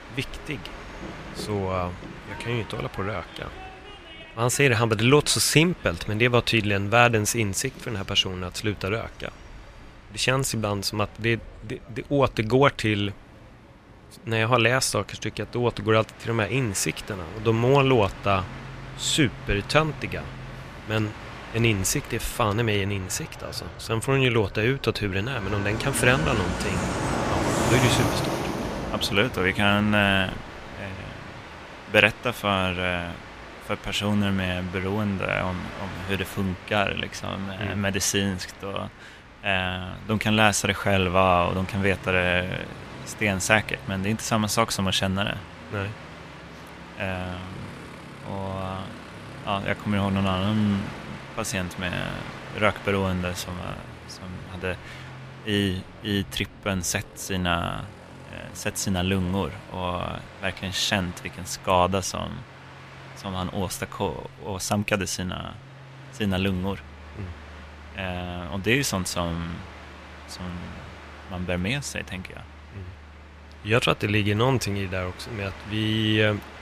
viktig. Så uh, jag kan ju inte hålla på att röka. Och han säger det, han bara, det låter så simpelt, men det var tydligen världens insikt för den här personen att sluta röka. Det känns ibland som att det, det, det återgår till, när jag har läst saker så tycker jag att det återgår alltid till de här insikterna. Och de må låta, supertöntiga, men en insikt är fan i mig en insikt alltså. Sen får den ju låta utåt hur den är, men om den kan förändra någonting, ja, då är det ju superstort. Absolut, och vi kan eh, berätta för, för personer med beroende om, om hur det funkar, liksom mm. medicinskt och eh, de kan läsa det själva och de kan veta det stensäkert, men det är inte samma sak som att känna det. Nej eh, och ja, jag kommer ihåg någon annan patient med rökberoende som, som hade i, i trippen sett sina, sett sina lungor och verkligen känt vilken skada som, som han och samkade sina, sina lungor. Mm. Och det är ju sånt som, som man bär med sig tänker jag. Mm. Jag tror att det ligger någonting i det också med att vi